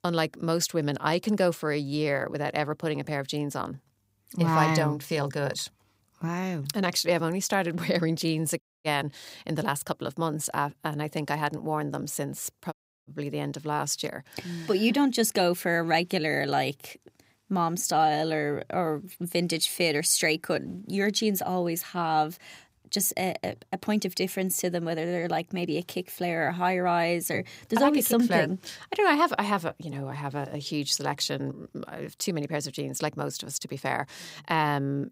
unlike most women, I can go for a year without ever putting a pair of jeans on wow. if I don't feel good. Wow, and actually, I've only started wearing jeans again in the last couple of months, and I think I hadn't worn them since probably the end of last year. Mm. But you don't just go for a regular like mom style or or vintage fit or straight cut. Your jeans always have just a, a point of difference to them whether they're like maybe a kick flare or a high rise or there's like always something flare. i don't know i have i have a you know i have a, a huge selection of too many pairs of jeans like most of us to be fair um